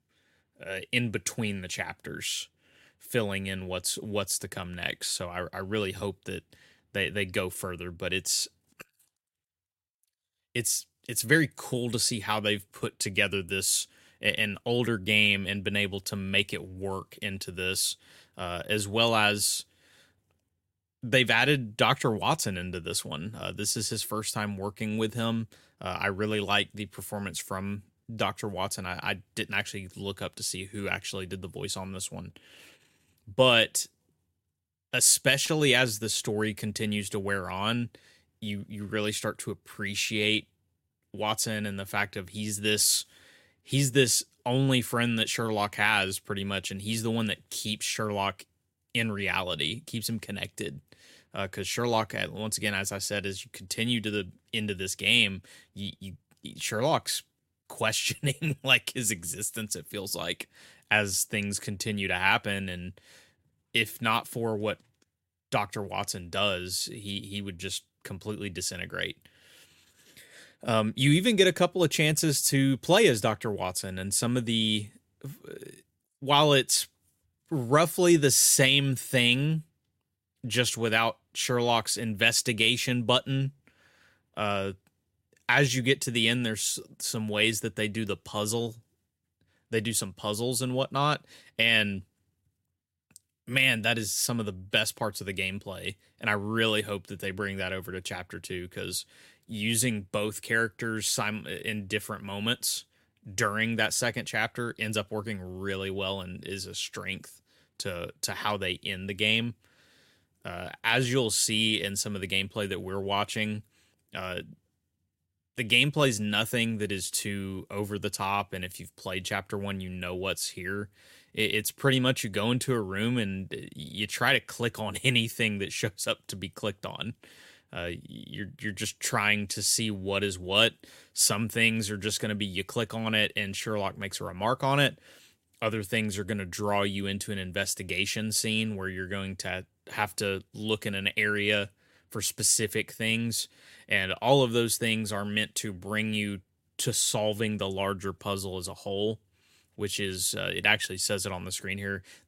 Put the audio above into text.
uh, in between the chapters filling in what's what's to come next so i i really hope that they they go further but it's it's it's very cool to see how they've put together this an older game and been able to make it work into this, uh, as well as they've added Doctor Watson into this one. Uh, this is his first time working with him. Uh, I really like the performance from Doctor Watson. I, I didn't actually look up to see who actually did the voice on this one, but especially as the story continues to wear on, you you really start to appreciate Watson and the fact of he's this he's this only friend that sherlock has pretty much and he's the one that keeps sherlock in reality keeps him connected because uh, sherlock once again as i said as you continue to the end of this game you, you, sherlock's questioning like his existence it feels like as things continue to happen and if not for what dr watson does he, he would just completely disintegrate um, you even get a couple of chances to play as Dr. Watson. And some of the. While it's roughly the same thing, just without Sherlock's investigation button, uh, as you get to the end, there's some ways that they do the puzzle. They do some puzzles and whatnot. And man, that is some of the best parts of the gameplay. And I really hope that they bring that over to Chapter 2 because. Using both characters sim- in different moments during that second chapter ends up working really well and is a strength to to how they end the game. Uh, as you'll see in some of the gameplay that we're watching, uh, the gameplay is nothing that is too over the top. And if you've played chapter one, you know what's here. It, it's pretty much you go into a room and you try to click on anything that shows up to be clicked on. Uh, you're you're just trying to see what is what. Some things are just going to be you click on it, and Sherlock makes a remark on it. Other things are going to draw you into an investigation scene where you're going to have to look in an area for specific things, and all of those things are meant to bring you to solving the larger puzzle as a whole. Which is uh, it actually says it on the screen here